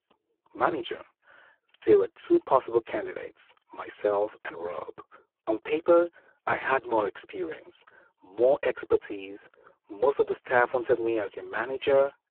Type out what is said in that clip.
Manager, there were two possible candidates myself and Rob. On paper, I had more experience, more expertise. Most of the staff wanted me as their manager,